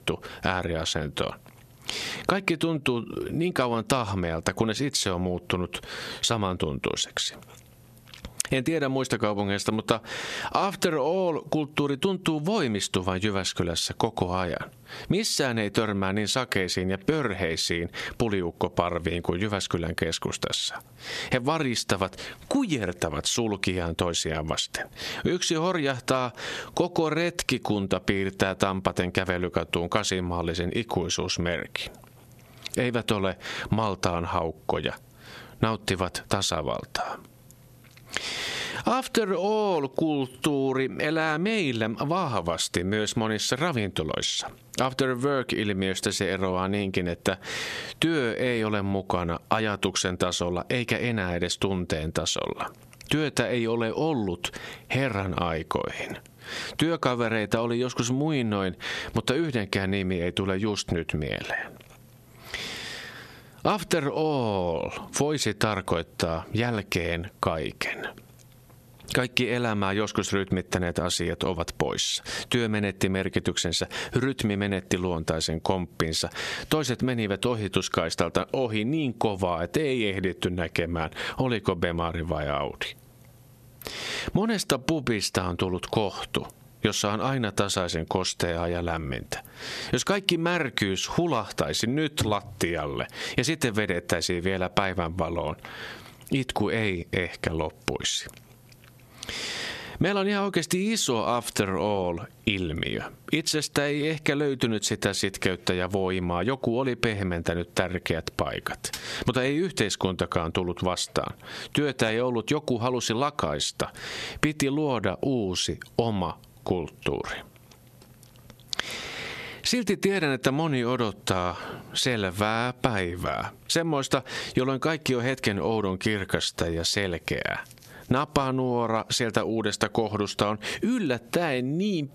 ääriasentoon. Kaikki tuntuu niin kauan tahmeelta, kunnes itse on muuttunut samantuntuiseksi. En tiedä muista kaupungeista, mutta after all-kulttuuri tuntuu voimistuvan Jyväskylässä koko ajan. Missään ei törmää niin sakeisiin ja pörheisiin puliukkoparviin kuin Jyväskylän keskustassa. He varistavat, kujertavat sulkijan toisiaan vasten. Yksi horjahtaa, koko retkikunta piirtää Tampaten kävelykatuun kasimallisen ikuisuusmerkin. Eivät ole maltaan haukkoja, nauttivat tasavaltaa. After all-kulttuuri elää meillä vahvasti myös monissa ravintoloissa. After work-ilmiöstä se eroaa niinkin, että työ ei ole mukana ajatuksen tasolla eikä enää edes tunteen tasolla. Työtä ei ole ollut herran aikoihin. Työkavereita oli joskus muinoin, mutta yhdenkään nimi ei tule just nyt mieleen. After all voisi tarkoittaa jälkeen kaiken. Kaikki elämää joskus rytmittäneet asiat ovat poissa. Työ menetti merkityksensä, rytmi menetti luontaisen komppinsa. Toiset menivät ohituskaistalta ohi niin kovaa, että ei ehditty näkemään, oliko Bemari vai Audi. Monesta pubista on tullut kohtu, jossa on aina tasaisen kosteaa ja lämmintä. Jos kaikki märkyys hulahtaisi nyt lattialle ja sitten vedettäisiin vielä päivänvaloon, itku ei ehkä loppuisi. Meillä on ihan oikeasti iso after all-ilmiö. Itsestä ei ehkä löytynyt sitä sitkeyttä ja voimaa. Joku oli pehmentänyt tärkeät paikat. Mutta ei yhteiskuntakaan tullut vastaan. Työtä ei ollut, joku halusi lakaista. Piti luoda uusi oma kulttuuri. Silti tiedän, että moni odottaa selvää päivää. Semmoista, jolloin kaikki on hetken oudon kirkasta ja selkeää. Napanuora sieltä uudesta kohdusta on yllättäen niin